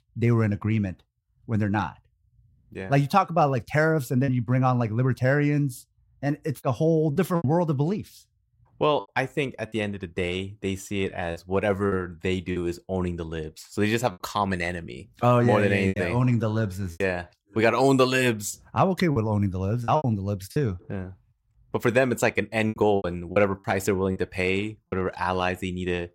they were in agreement when they're not. Yeah. Like you talk about like tariffs and then you bring on like libertarians. And it's a whole different world of beliefs. Well, I think at the end of the day, they see it as whatever they do is owning the libs. So they just have a common enemy oh, yeah, more than yeah, anything. Yeah. Owning the libs is yeah. We gotta own the libs. I'm okay with owning the libs. I will own the libs too. Yeah. But for them, it's like an end goal, and whatever price they're willing to pay, whatever allies they need